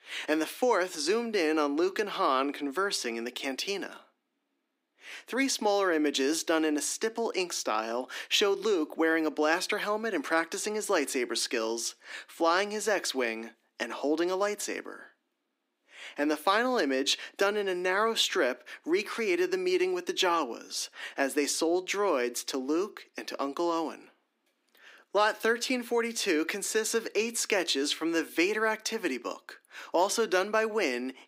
And the fourth zoomed in on Luke and Han conversing in the cantina. Three smaller images done in a stipple ink style showed Luke wearing a blaster helmet and practicing his lightsaber skills, flying his X-wing, and holding a lightsaber. And the final image, done in a narrow strip, recreated the meeting with the Jawas as they sold droids to Luke and to Uncle Owen. Lot 1342 consists of eight sketches from the Vader Activity Book, also done by Wynn